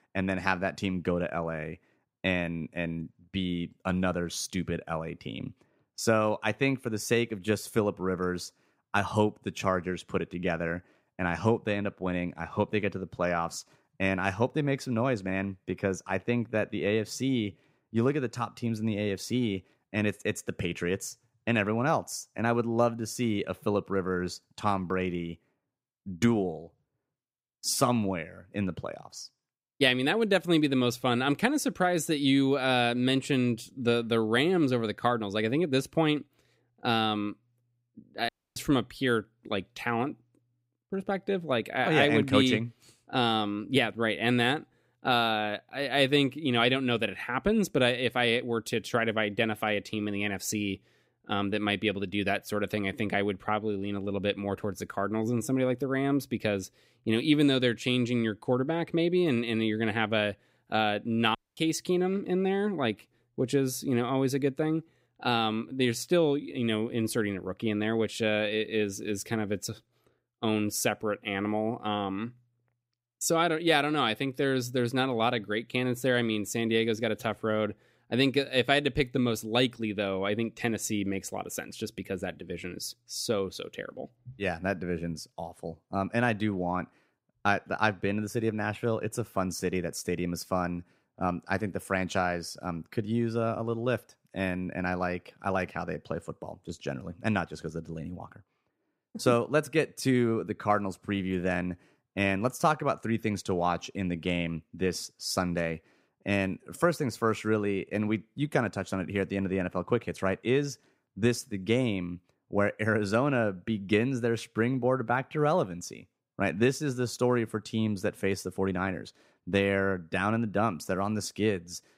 and then have that team go to L.A. and and be another stupid L.A. team. So I think for the sake of just Philip Rivers, I hope the Chargers put it together and I hope they end up winning. I hope they get to the playoffs and I hope they make some noise, man, because I think that the AFC. You look at the top teams in the AFC. And it's it's the Patriots and everyone else, and I would love to see a Philip Rivers Tom Brady duel somewhere in the playoffs. Yeah, I mean that would definitely be the most fun. I'm kind of surprised that you uh, mentioned the the Rams over the Cardinals. Like I think at this point, um, just from a pure like talent perspective, like oh, yeah, I, I would coaching. be. Um, yeah, right, and that uh I, I think you know i don't know that it happens but I, if i were to try to identify a team in the nfc um that might be able to do that sort of thing i think i would probably lean a little bit more towards the cardinals and somebody like the rams because you know even though they're changing your quarterback maybe and and you're gonna have a uh not case keenum in there like which is you know always a good thing um they're still you know inserting a rookie in there which uh is is kind of its own separate animal um so i don't yeah i don't know i think there's there's not a lot of great cannons there i mean san diego's got a tough road i think if i had to pick the most likely though i think tennessee makes a lot of sense just because that division is so so terrible yeah that division's awful um, and i do want I, i've i been to the city of nashville it's a fun city that stadium is fun um, i think the franchise um, could use a, a little lift and and i like i like how they play football just generally and not just because of delaney walker so let's get to the cardinal's preview then and let's talk about three things to watch in the game this Sunday. And first things first really, and we you kind of touched on it here at the end of the NFL quick hits, right, is this the game where Arizona begins their springboard back to relevancy, right? This is the story for teams that face the 49ers. They're down in the dumps, they're on the skids,